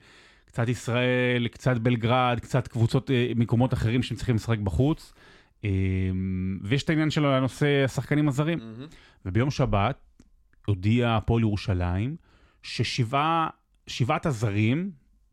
קצת ישראל, קצת בלגרד, קצת קבוצות, אה, מקומות אחרים שהם צריכים לשחק בחוץ. אה, ויש את העניין שלו לנושא השחקנים הזרים. וביום שבת הודיע הפועל ירושלים ששבעת